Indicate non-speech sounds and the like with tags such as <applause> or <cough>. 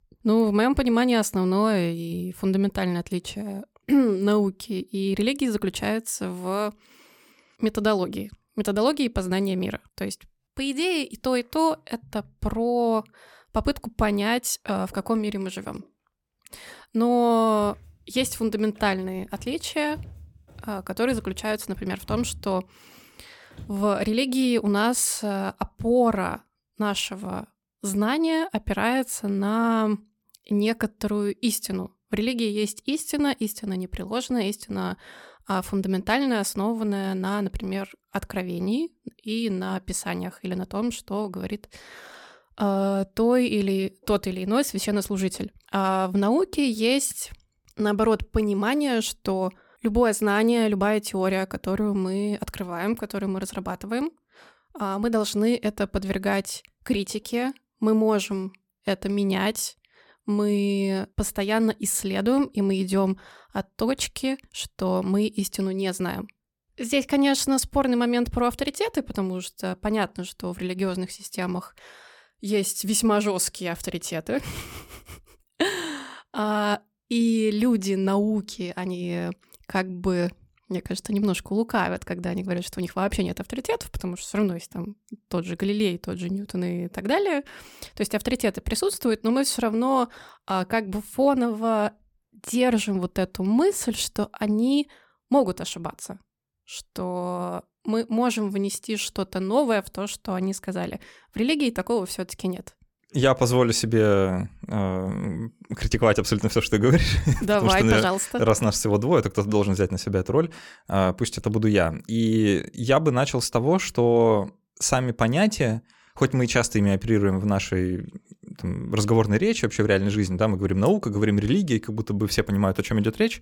Ну, в моем понимании, основное и фундаментальное отличие... Науки и религии заключаются в методологии. Методологии познания мира. То есть, по идее, и то, и то, это про попытку понять, в каком мире мы живем. Но есть фундаментальные отличия, которые заключаются, например, в том, что в религии у нас опора нашего знания опирается на некоторую истину. В религии есть истина, истина непреложная, истина а фундаментальная, основанная на, например, Откровении и на Писаниях или на том, что говорит а, той или тот или иной священнослужитель. А в науке есть, наоборот, понимание, что любое знание, любая теория, которую мы открываем, которую мы разрабатываем, а мы должны это подвергать критике, мы можем это менять. Мы постоянно исследуем, и мы идем от точки, что мы истину не знаем. Здесь, конечно, спорный момент про авторитеты, потому что понятно, что в религиозных системах есть весьма жесткие авторитеты. И люди, науки, они как бы... Мне кажется, немножко лукавят, когда они говорят, что у них вообще нет авторитетов, потому что все равно есть там тот же Галилей, тот же Ньютон и так далее. То есть авторитеты присутствуют, но мы все равно как бы фоново держим вот эту мысль, что они могут ошибаться, что мы можем внести что-то новое в то, что они сказали. В религии такого все-таки нет. Я позволю себе э, критиковать абсолютно все, что ты говоришь. Давай, <laughs> что пожалуйста. Меня, раз нас всего двое, то кто-то должен взять на себя эту роль. Э, пусть это буду я. И я бы начал с того, что сами понятия, хоть мы часто ими оперируем в нашей там, разговорной речи, вообще в реальной жизни, да, мы говорим наука, говорим религия, как будто бы все понимают, о чем идет